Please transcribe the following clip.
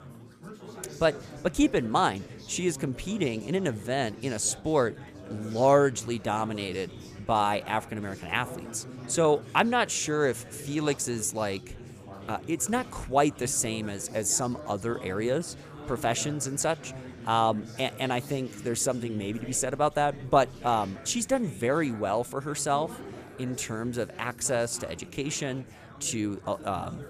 But but keep in mind, she is competing in an event in a sport largely dominated. By African American athletes, so I'm not sure if Felix is like—it's uh, not quite the same as as some other areas, professions, and such. Um, and, and I think there's something maybe to be said about that. But um, she's done very well for herself in terms of access to education, to uh, um,